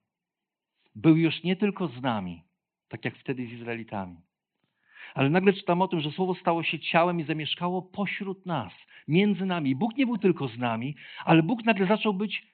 był już nie tylko z nami, tak jak wtedy z Izraelitami, ale nagle czytam o tym, że Słowo stało się ciałem i zamieszkało pośród nas, między nami. Bóg nie był tylko z nami, ale Bóg nagle zaczął być